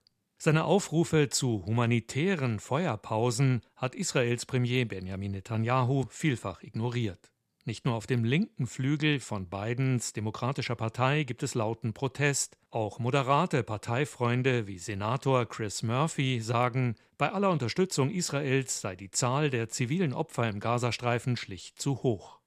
Seine Aufrufe zu humanitären Feuerpausen hat Israels Premier Benjamin Netanyahu vielfach ignoriert. Nicht nur auf dem linken Flügel von Bidens demokratischer Partei gibt es lauten Protest. Auch moderate Parteifreunde wie Senator Chris Murphy sagen, bei aller Unterstützung Israels sei die Zahl der zivilen Opfer im Gazastreifen schlicht zu